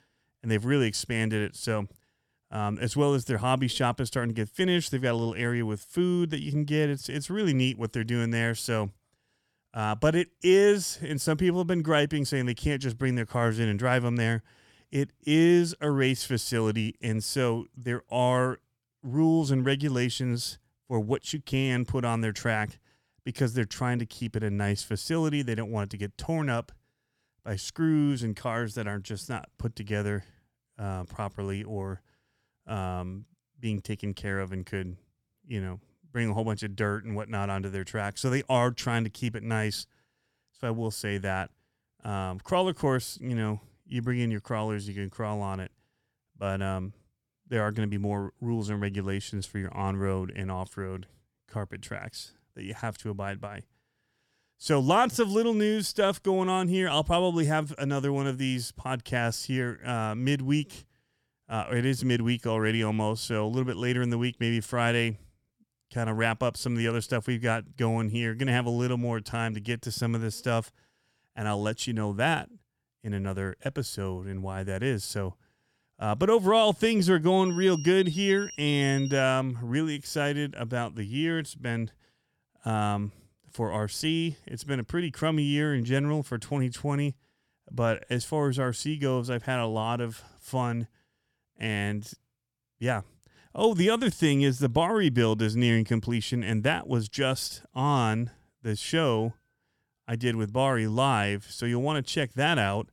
and they've really expanded it. So, um, as well as their hobby shop is starting to get finished, they've got a little area with food that you can get. It's it's really neat what they're doing there. So, uh, but it is, and some people have been griping saying they can't just bring their cars in and drive them there it is a race facility and so there are rules and regulations for what you can put on their track because they're trying to keep it a nice facility they don't want it to get torn up by screws and cars that aren't just not put together uh, properly or um, being taken care of and could you know bring a whole bunch of dirt and whatnot onto their track so they are trying to keep it nice so i will say that um, crawler course you know you bring in your crawlers, you can crawl on it. But um, there are going to be more rules and regulations for your on road and off road carpet tracks that you have to abide by. So, lots of little news stuff going on here. I'll probably have another one of these podcasts here uh, midweek. Uh, or it is midweek already almost. So, a little bit later in the week, maybe Friday, kind of wrap up some of the other stuff we've got going here. Going to have a little more time to get to some of this stuff. And I'll let you know that. In another episode, and why that is. So, uh, but overall, things are going real good here, and i um, really excited about the year. It's been um, for RC. It's been a pretty crummy year in general for 2020. But as far as RC goes, I've had a lot of fun. And yeah. Oh, the other thing is the Bari build is nearing completion, and that was just on the show I did with Bari live. So you'll want to check that out